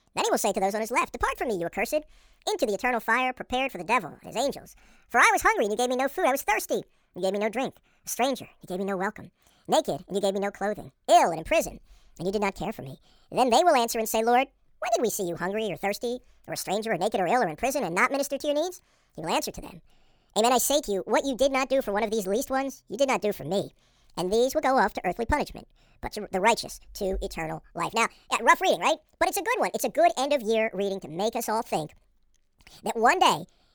then he will say to those on his left depart from me you accursed into the eternal fire prepared for the devil and his angels for i was hungry and you gave me no food i was thirsty and you gave me no drink a stranger and you gave me no welcome naked and you gave me no clothing ill and in prison and you did not care for me. Then they will answer and say, "Lord, when did we see you hungry or thirsty, or a stranger, or naked, or ill, or in prison, and not minister to your needs?" He will answer to them, "Amen, I say to you, what you did not do for one of these least ones, you did not do for me. And these will go off to earthly punishment, but to the righteous to eternal life." Now, yeah, rough reading, right? But it's a good one. It's a good end of year reading to make us all think that one day,